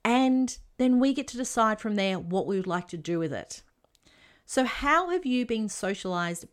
and then we get to decide from there what we would like to do with it so how have you been socialized